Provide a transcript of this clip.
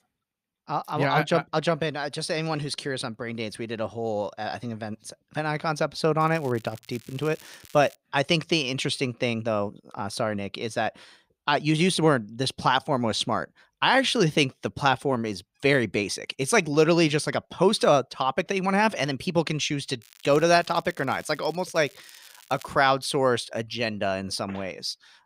I'll, yeah, I'll, I'll I, jump. I, I'll jump in. Uh, just anyone who's curious on brain dates, we did a whole, uh, I think, events, event icons episode on it where we talked deep into it. But I think the interesting thing, though, uh, sorry Nick, is that uh, you used the word this platform was smart. I actually think the platform is very basic. It's like literally just like a post of a topic that you want to have, and then people can choose to go to that topic or not. It's like almost like a crowdsourced agenda in some ways.